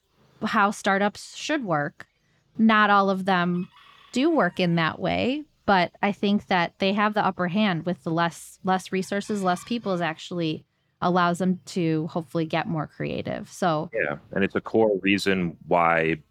how startups should work. Not all of them do work in that way but i think that they have the upper hand with the less less resources less people is actually allows them to hopefully get more creative so yeah and it's a core reason why